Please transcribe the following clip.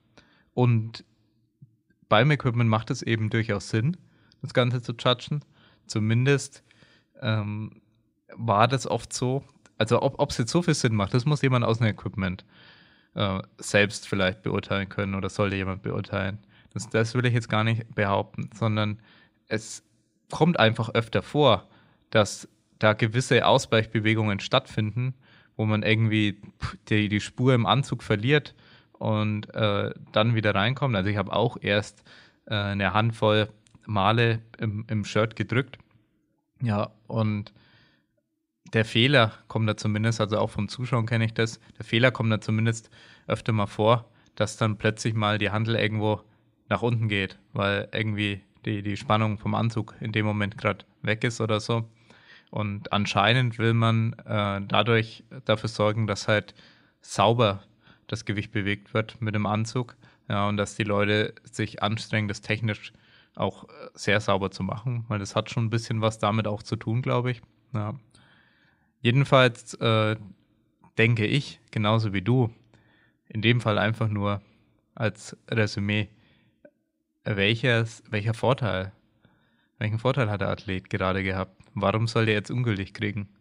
Und beim Equipment macht es eben durchaus Sinn, das Ganze zu touchen. Zumindest ähm, war das oft so. Also, ob es jetzt so viel Sinn macht, das muss jemand aus dem Equipment äh, selbst vielleicht beurteilen können oder sollte jemand beurteilen. Das, das will ich jetzt gar nicht behaupten, sondern es kommt einfach öfter vor, dass da gewisse Ausweichbewegungen stattfinden, wo man irgendwie die, die Spur im Anzug verliert und äh, dann wieder reinkommt. Also, ich habe auch erst äh, eine Handvoll Male im, im Shirt gedrückt. Ja, und der Fehler kommt da zumindest, also auch vom Zuschauen kenne ich das, der Fehler kommt da zumindest öfter mal vor, dass dann plötzlich mal die Handel irgendwo nach unten geht, weil irgendwie die, die Spannung vom Anzug in dem Moment gerade weg ist oder so und anscheinend will man äh, dadurch dafür sorgen, dass halt sauber das Gewicht bewegt wird mit dem Anzug ja, und dass die Leute sich anstrengen, das technisch auch sehr sauber zu machen, weil das hat schon ein bisschen was damit auch zu tun, glaube ich. Ja. Jedenfalls äh, denke ich, genauso wie du, in dem Fall einfach nur als Resümee, welches, welcher Vorteil? Welchen Vorteil hat der Athlet gerade gehabt? Warum soll der jetzt ungültig kriegen?